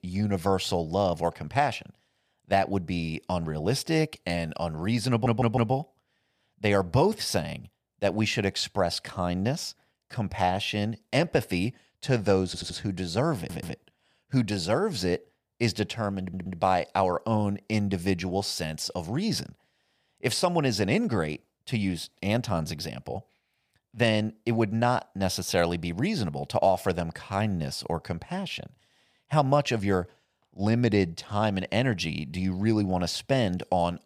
universal love or compassion. That would be unrealistic and unreasonable. They are both saying that we should express kindness, compassion, empathy to those who deserve it. Who deserves it? Is determined by our own individual sense of reason. If someone is an ingrate, to use Anton's example, then it would not necessarily be reasonable to offer them kindness or compassion. How much of your limited time and energy do you really want to spend on